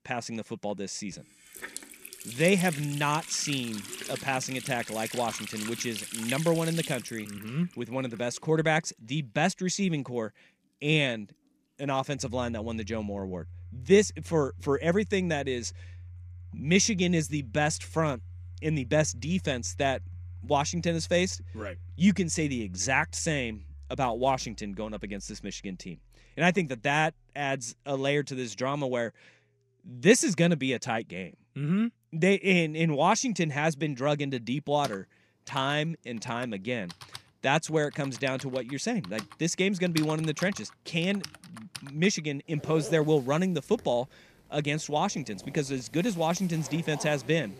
passing the football this season. They have not seen a passing attack like Washington, which is number one in the country mm-hmm. with one of the best quarterbacks, the best receiving core, and an offensive line that won the Joe Moore Award. This, for, for everything that is, Michigan is the best front and the best defense that Washington has faced. Right. You can say the exact same. About Washington going up against this Michigan team, and I think that that adds a layer to this drama where this is going to be a tight game. Mm-hmm. They in in Washington has been dragged into deep water time and time again. That's where it comes down to what you're saying. Like this game's going to be one in the trenches. Can Michigan impose their will running the football against Washington's? Because as good as Washington's defense has been.